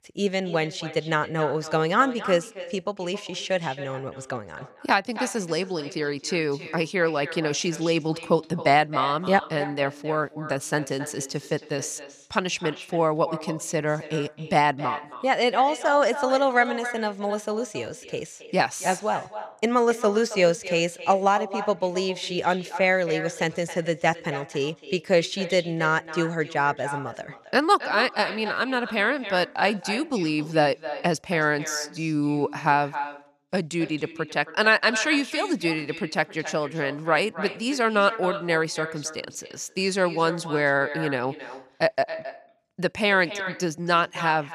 even when she did not know what was going on because people believe she should have known what was going on yeah i think this is labeling theory too i hear like you know she's labeled quote the bad mom yeah and therefore the sentence is to fit this punishment for what we consider a bad mom yeah it also it's a little reminiscent of melissa lucio's case yes as well in Melissa Lucio's case, a lot of people believe she unfairly was sentenced to the death penalty because she did not do her job as a mother. And look, I, I mean, I'm not a parent, but I do believe that as parents, you have a duty to protect. And I, I'm sure you feel the duty to protect your children, right? But these are not ordinary circumstances. These are ones where, you know, uh, the parent does not have.